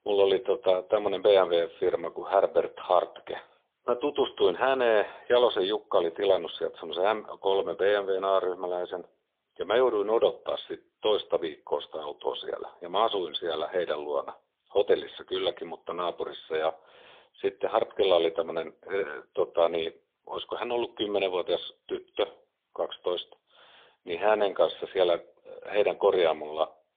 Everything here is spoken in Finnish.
Mulla oli tota, tämmöinen BMW-firma kuin Herbert Hartke. Mä tutustuin häneen. Jalosen Jukka oli tilannut sieltä semmoisen M3 BMW a Ja mä jouduin odottaa sitten toista viikkoa sitä autoa siellä. Ja mä asuin siellä heidän luona. Hotellissa kylläkin, mutta naapurissa. Ja sitten Hartkella oli tämmöinen, tota niin, olisiko hän ollut 10-vuotias tyttö, 12. Niin hänen kanssa siellä heidän korjaamulla